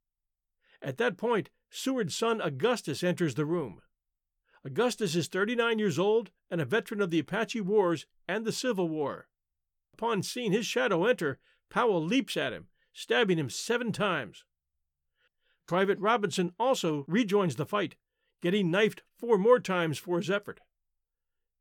At that point, Seward's son Augustus enters the room. Augustus is 39 years old and a veteran of the Apache Wars and the Civil War. Upon seeing his shadow enter, Powell leaps at him, stabbing him seven times. Private Robinson also rejoins the fight. Getting knifed four more times for his effort.